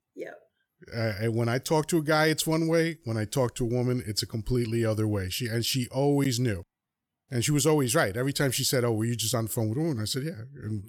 yeah uh, and when I talk to a guy it's one way when I talk to a woman it's a completely other way she and she always knew and she was always right. Every time she said, "Oh, were you just on the phone with her?" I said, "Yeah." And